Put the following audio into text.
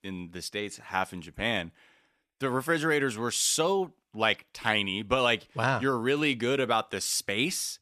in the states half in japan the refrigerators were so like tiny but like wow. you're really good about the space